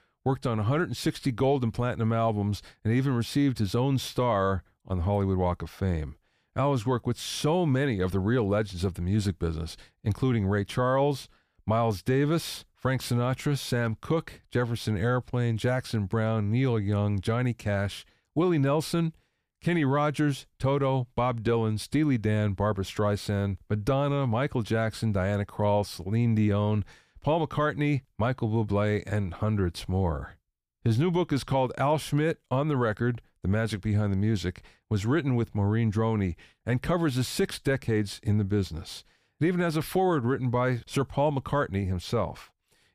worked on 160 gold and platinum albums, and even received his own star on the Hollywood Walk of Fame. Al has worked with so many of the real legends of the music business, including Ray Charles, Miles Davis, Frank Sinatra, Sam Cooke, Jefferson Airplane, Jackson Brown, Neil Young, Johnny Cash, Willie Nelson, Kenny Rogers, Toto, Bob Dylan, Steely Dan, Barbara Streisand, Madonna, Michael Jackson, Diana Krall, Celine Dion, Paul McCartney, Michael Bublé, and hundreds more. His new book is called *Al Schmitt on the Record: The Magic Behind the Music*. Was written with Maureen Droney and covers his six decades in the business. It even has a foreword written by Sir Paul McCartney himself.